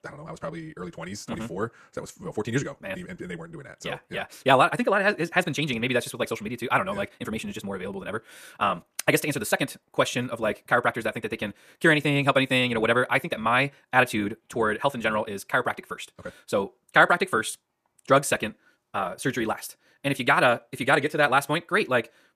I don't know. I was probably early twenties, twenty four. Mm-hmm. So that was well, fourteen years ago, man. And and they weren't doing that. So, yeah. yeah, yeah, yeah. A lot. I think a lot of has has been changing, and maybe that's just with like social media too. I don't know. Yeah. Like information is just more available than ever. Um, I guess to answer the second. Question of like chiropractors that think that they can cure anything, help anything, you know, whatever. I think that my attitude toward health in general is chiropractic first. Okay. So chiropractic first, drugs second, uh, surgery last. And if you gotta, if you gotta get to that last point, great. Like,